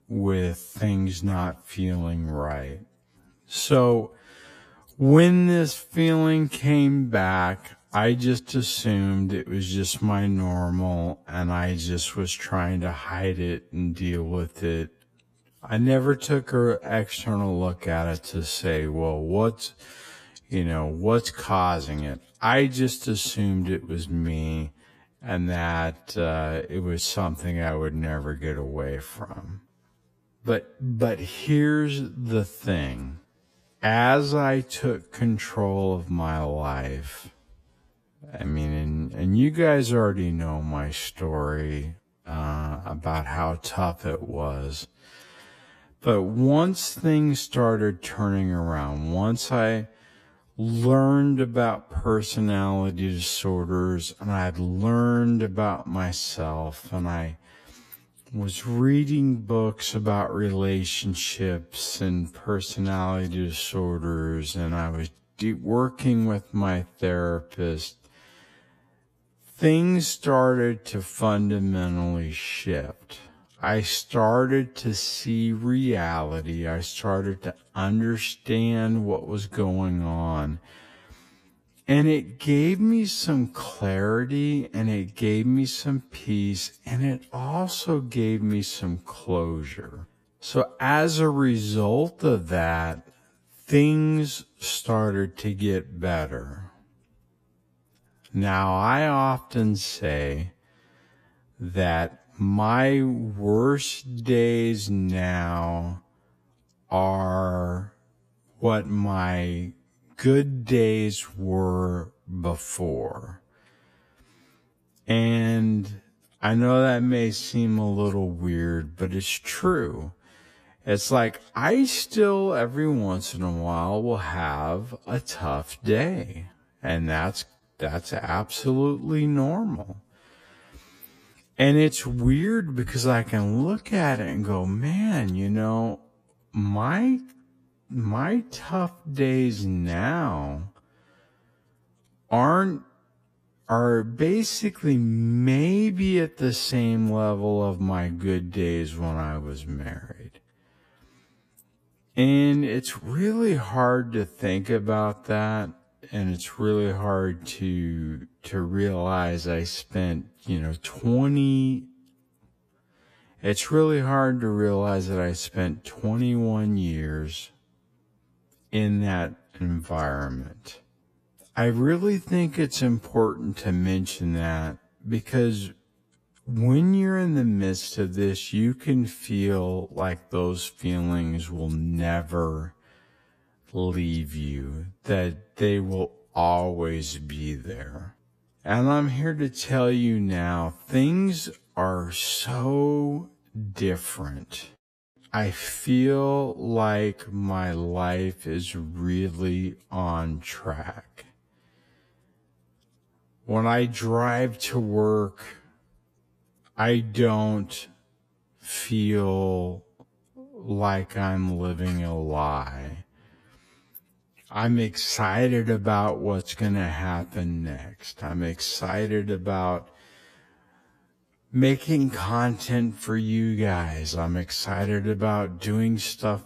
with things not feeling right, so when this feeling came back, I just assumed it was just my normal, and I just was trying to hide it and deal with it. I never took an external look at it to say well what's you know what's causing it?" I just assumed it was me, and that uh, it was something I would never get away from but but here 's the thing as I took control of my life i mean and, and you guys already know my story uh, about how tough it was, but once things started turning around once i learned about personality disorders and i'd learned about myself and i was reading books about relationships and personality disorders and i was de- working with my therapist things started to fundamentally shift i started to see reality i started to understand what was going on and it gave me some clarity and it gave me some peace and it also gave me some closure so as a result of that things started to get better now i often say that my worst days now are what my good days were before. And I know that may seem a little weird, but it's true. It's like I still every once in a while will have a tough day, and that's that's absolutely normal. And it's weird because I can look at it and go, "Man, you know, my my tough days now aren't are basically maybe at the same level of my good days when I was married." And it's really hard to think about that, and it's really hard to to realize I spent, you know, 20 it's really hard to realize that I spent 21 years in that environment. I really think it's important to mention that because when you're in the midst of this, you can feel like those feelings will never leave you, that they will always be there. And I'm here to tell you now things are so different. I feel like my life is really on track. When I drive to work, I don't feel like I'm living a lie. I'm excited about what's going to happen next. I'm excited about making content for you guys. I'm excited about doing